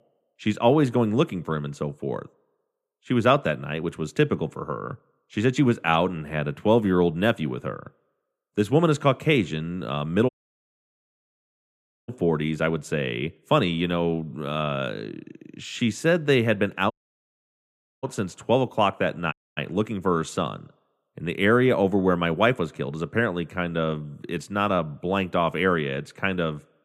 She's always going looking for him and so forth. She was out that night, which was typical for her. She said she was out and had a twelve-year-old nephew with her. This woman is Caucasian, uh, middle forties, I would say. Funny, you know. Uh, she said they had been out since twelve o'clock that night looking for her son. And the area over where my wife was killed is apparently kind of. It's not a blanked off area. It's kind of